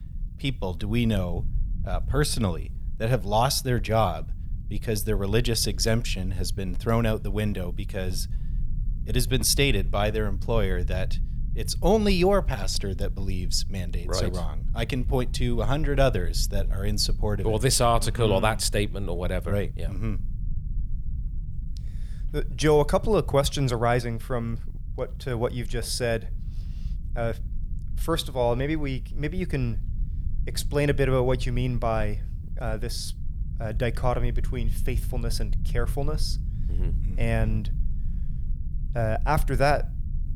people do we know uh, personally that have lost their job? Because their religious exemption has been thrown out the window, because it has been stated by their employer that it's only your pastor that believes mandates right. are wrong. I can point to a hundred others that are in support of Or it. this article, mm-hmm. or that statement, or whatever. Right. Yeah. Mm-hmm. The, Joe, a couple of questions arising from what to what you've just said. Uh, first of all, maybe we maybe you can explain a bit about what you mean by uh, this. A dichotomy between faithfulness and carefulness mm-hmm. and uh, after that